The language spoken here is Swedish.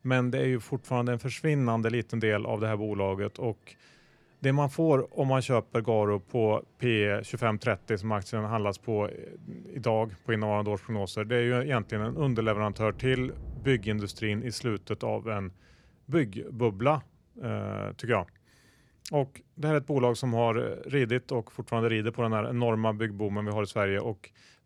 Men det är ju fortfarande en försvinnande liten del av det här bolaget och det man får om man köper Garo på P2530 som aktien handlas på idag på innevarande prognoser Det är ju egentligen en underleverantör till byggindustrin i slutet av en byggbubbla tycker jag. Och det här är ett bolag som har ridit och fortfarande rider på den här enorma byggboomen vi har i Sverige och